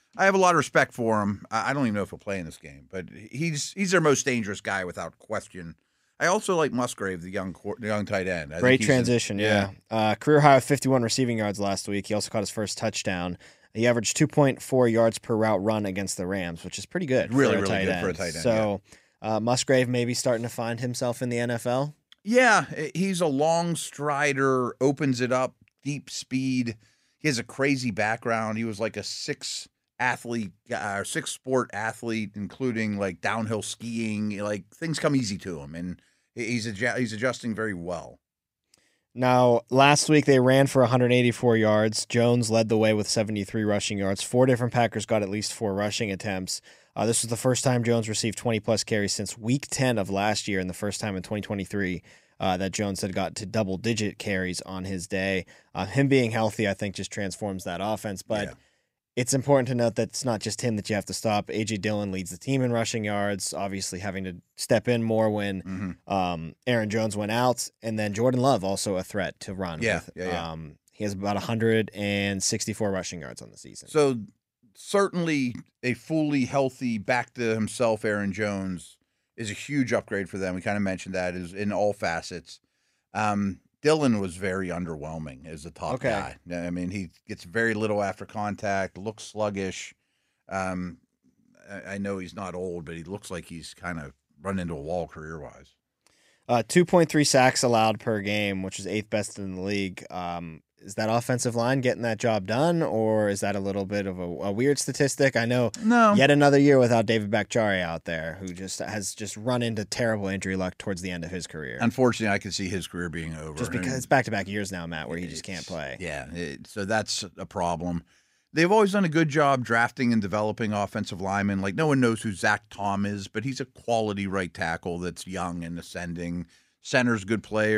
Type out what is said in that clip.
I have a lot of respect for him. I don't even know if he'll play in this game, but he's he's their most dangerous guy without question. I also like Musgrave, the young the young tight end. I Great think transition, in, yeah. yeah. Uh, career high of fifty one receiving yards last week. He also caught his first touchdown. He averaged two point four yards per route run against the Rams, which is pretty good. Really, really good end. for a tight end. So yeah. uh, Musgrave maybe starting to find himself in the NFL. Yeah, he's a long strider, opens it up, deep speed. He has a crazy background. He was like a six. Athlete or six sport athlete, including like downhill skiing, like things come easy to him, and he's adjust, he's adjusting very well. Now, last week they ran for 184 yards. Jones led the way with 73 rushing yards. Four different Packers got at least four rushing attempts. uh This was the first time Jones received 20 plus carries since Week 10 of last year, and the first time in 2023 uh that Jones had got to double digit carries on his day. Uh, him being healthy, I think, just transforms that offense. But yeah. It's important to note that it's not just him that you have to stop. AJ Dillon leads the team in rushing yards, obviously having to step in more when mm-hmm. um, Aaron Jones went out, and then Jordan Love also a threat to run. Yeah, with, yeah, yeah. Um, he has about 164 rushing yards on the season. So, certainly a fully healthy back to himself, Aaron Jones, is a huge upgrade for them. We kind of mentioned that is in all facets. Um, Dylan was very underwhelming as a top okay. guy. I mean, he gets very little after contact, looks sluggish. Um, I know he's not old, but he looks like he's kind of run into a wall career wise. Uh, 2.3 sacks allowed per game, which is eighth best in the league. Um, is that offensive line getting that job done or is that a little bit of a, a weird statistic? I know no. yet another year without David Bakhtiari out there who just has just run into terrible injury luck towards the end of his career. Unfortunately, I can see his career being over just because and it's back-to-back years now, Matt, where he just can't play. Yeah. It, so that's a problem. They've always done a good job drafting and developing offensive linemen. Like no one knows who Zach Tom is, but he's a quality right tackle. That's young and ascending centers. A good